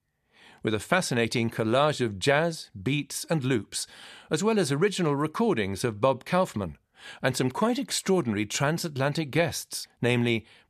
with a fascinating collage of jazz, beats and loops, as well as original recordings of Bob Kaufman and some quite extraordinary transatlantic guests, namely